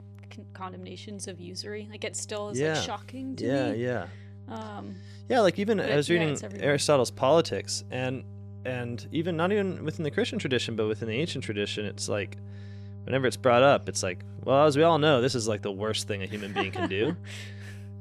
Condemnations of usury, like it still is yeah. like shocking to yeah, me. Yeah, yeah, um, yeah. Like even I was yeah, reading Aristotle's Politics, and and even not even within the Christian tradition, but within the ancient tradition, it's like whenever it's brought up, it's like, well, as we all know, this is like the worst thing a human being can do.